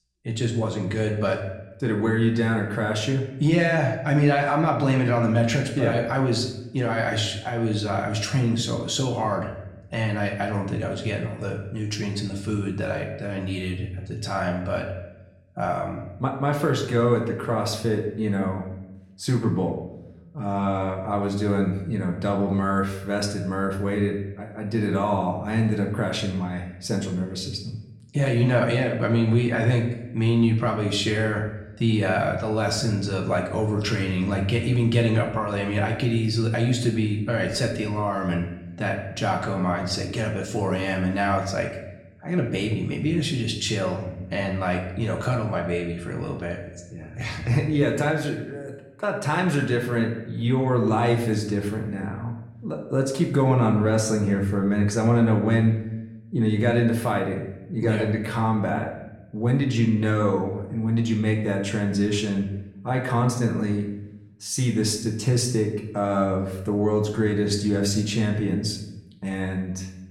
it just wasn't good. But did it wear you down or crash you? Yeah, I mean, I, I'm not blaming it on the Metrics, but yeah. I, I was. You know, i i, sh- I was uh, I was training so so hard, and I I don't think I was getting all the nutrients and the food that i that I needed at the time. But um, my my first go at the CrossFit, you know, Super Bowl, uh I was doing you know double Murph, vested Murph, weighted. I, I did it all. I ended up crashing my central nervous system. Yeah, you know, yeah. I mean, we. I think me and you probably share. The uh, the lessons of like overtraining, like get, even getting up early. I mean, I could easily. I used to be all right. Set the alarm and that Jocko mindset. Get up at four a.m. and now it's like I got a baby. Maybe I should just chill mm-hmm. and like you know cuddle my baby for a little bit. Yeah, yeah. Times are, uh, times are different. Your life is different now. L- let's keep going on wrestling here for a minute because I want to know when you know you got into fighting. You got yeah. into combat. When did you know and when did you make that transition? I constantly see the statistic of the world's greatest UFC champions. And